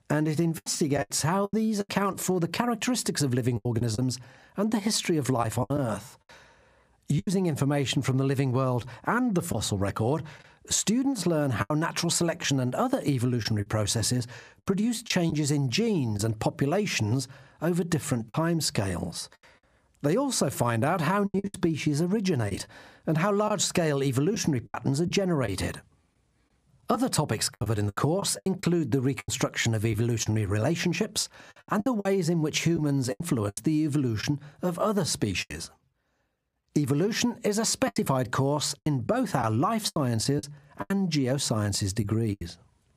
and it investigates how these account for the characteristics of living organisms and the history of life on Earth. Using information from the living world and the fossil record, students learn how natural selection and other evolutionary processes produce changes in genes and populations over different time scales. They also find out how new species originate and how large-scale evolutionary patterns are generated. Other topics covered in the course include the reconstruction of evolutionary relationships and the ways in which humans influence the evolution of other species. Evolution is a specified course in both our life sciences and geosciences degrees.